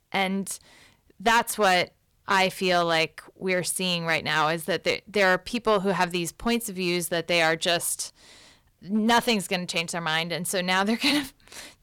And that's what I feel like we're seeing right now is that there are people who have these points of views that they are just nothing's going to change their mind, and so now they're going to